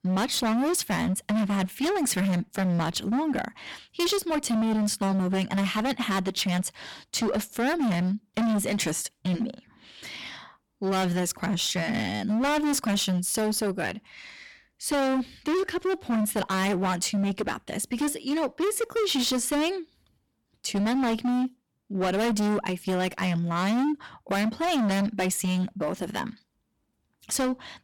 much longer as friends and have had feelings for him for much longer. He's just more timid and slow moving, and I haven't had the chance to affirm him in his interest in me. Love this question. Love this question. So, so good. So, there's a couple of points that I want to make about this because, you know, basically she's just saying, Two men like me, what do I do? I feel like I am lying or I'm playing them by seeing both of them. So,